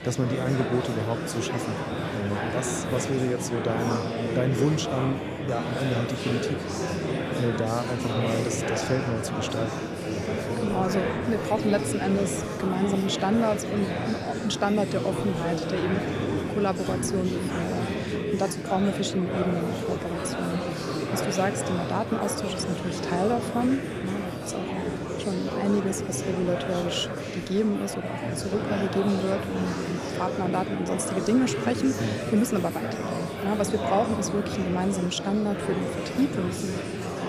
dass man die Angebote überhaupt so schaffen kann? Was, was wäre jetzt so dein, dein Wunsch an, ja, am Ende halt die Politik, da einfach mal das, das Feld neu zu gestalten? Genau, also wir brauchen letzten Endes gemeinsame Standards und einen Standard der Offenheit, der eben. Kollaboration befördert und dazu brauchen wir verschiedene Ebenen der Kooperation was du sagst Thema Datenaustausch ist natürlich Teil davon ja, da gibt es auch schon einiges was regulatorisch gegeben ist oder auch aus Europa gegeben wird wenn wir im Fahrplandaten und sonstige Dinge sprechen mhm. wir müssen aber weitergehen ja, was wir brauchen ist wirklich ein gemeinsamen Standard für den Vertrieb wir müssen,